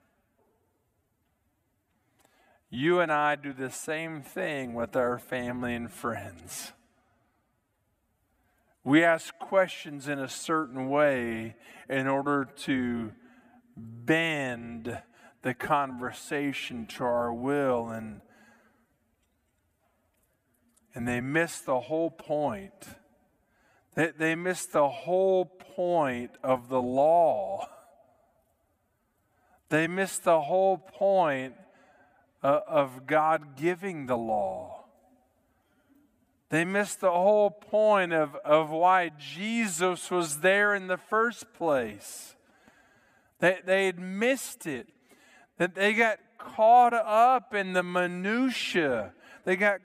you and i do the same thing with our family and friends we ask questions in a certain way in order to bend the conversation to our will and, and they missed the whole point they, they missed the whole point of the law they missed the whole point of God giving the law. They missed the whole point of, of why Jesus was there in the first place. They, they had missed it. That they got caught up in the minutia. They got